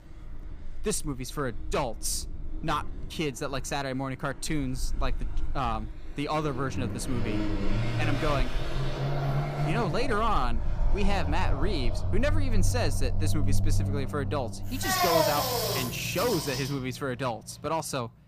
this movie's for adults, not kids that like Saturday morning cartoons, like the. um, the other version of this movie, and I'm going. You know, later on we have Matt Reeves, who never even says that this movie is specifically for adults. He just goes out and shows that his movie is for adults, but also